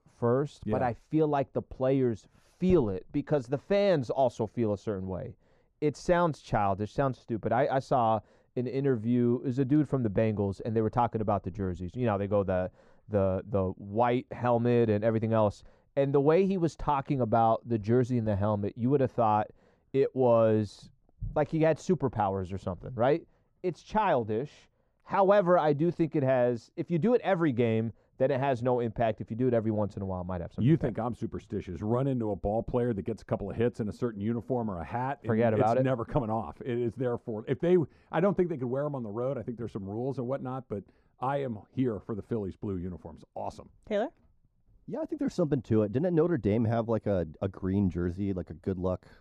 first, yeah. but I feel like the players feel it because the fans also feel a certain way. It sounds childish, sounds stupid. I, I saw an interview. It was a dude from the Bengals and they were talking about the jerseys. You know, they go the the the white helmet and everything else. And the way he was talking about the jersey and the helmet, you would have thought it was like he had superpowers or something, right? It's childish. However, I do think it has. If you do it every game, then it has no impact. If you do it every once in a while, it might have some. You impact. think I'm superstitious? Run into a ball player that gets a couple of hits in a certain uniform or a hat. And Forget about it's it. It's never coming off. It is therefore if they. I don't think they could wear them on the road. I think there's some rules and whatnot. But I am here for the Phillies blue uniforms. Awesome, Taylor. Yeah, I think there's something to it. Didn't Notre Dame have like a a green jersey like a good luck?